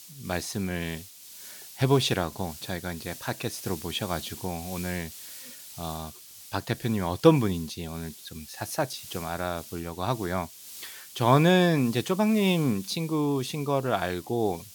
말씀을 해보시라고 저희가 이제 팟캐스트로 모셔가지고 오늘 어, 박 대표님이 어떤 분인지 오늘 좀사사치좀 좀 알아보려고 하고요. 저는 이제 쪼박님 친구 신거를 알고